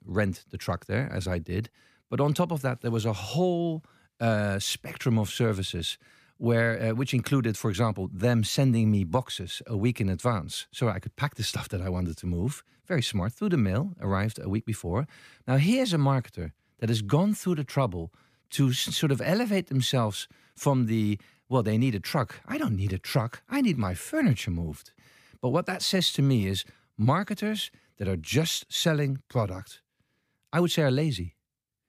rent the truck there as I did, but on top of that, there was a whole uh, spectrum of services, where, uh, which included, for example, them sending me boxes a week in advance so I could pack the stuff that I wanted to move. Very smart, through the mail, arrived a week before. Now, here's a marketer that has gone through the trouble to s- sort of elevate themselves from the well they need a truck i don't need a truck i need my furniture moved but what that says to me is marketers that are just selling product i would say are lazy